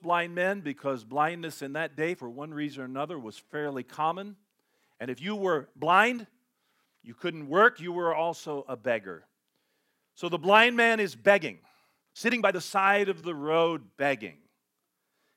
blind men, because blindness in that day, for one reason or another, was fairly common. And if you were blind, you couldn't work, you were also a beggar. So the blind man is begging, sitting by the side of the road, begging.